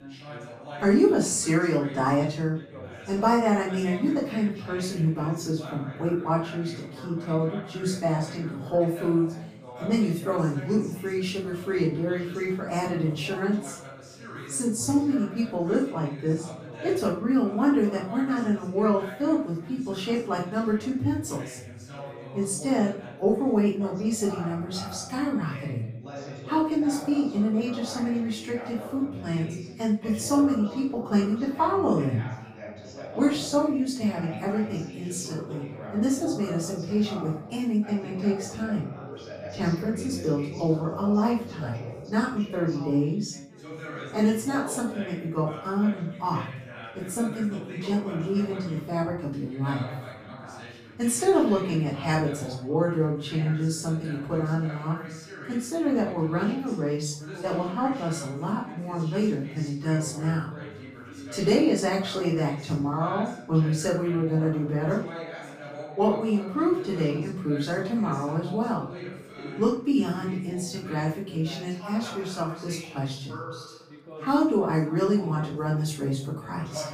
Are you a serial dieter? And by that I mean, are you the kind of person who bounces from Weight Watchers to keto to juice fasting to Whole Foods, and then you throw in gluten free, sugar free, and dairy free for added insurance? Since so many people live like this, it's a real wonder that we're not in a world filled with people shaped like number two pencils. Instead, overweight and obesity numbers have skyrocketed. How can this be in an age of so many restrictive food plans and with so many people claiming to follow them? We're so used to having everything instantly, and this has made us impatient with anything that takes time. Temperance is built over a lifetime, not in 30 days. And it's not something that you go on and off, it's something that you gently weave into the fabric of your life. Instead of looking at habits as wardrobe changes, something you put on and off, consider that we're running a race that will help us a lot more later than it does now. Today is actually that tomorrow when we said we were going to do better. What we improve today improves our tomorrow as well. Look beyond instant gratification and ask yourself this question How do I really want to run this race for Christ?